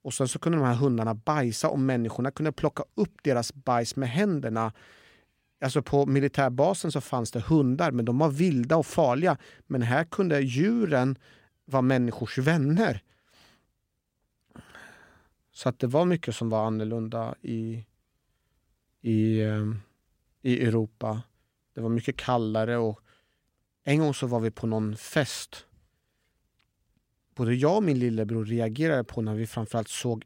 Och Sen så kunde de här hundarna bajsa och människorna kunde plocka upp deras bajs med händerna Alltså på militärbasen så fanns det hundar, men de var vilda och farliga. Men här kunde djuren vara människors vänner. Så att det var mycket som var annorlunda i, i, i Europa. Det var mycket kallare och en gång så var vi på någon fest. Både jag och min lillebror reagerade på när vi framförallt såg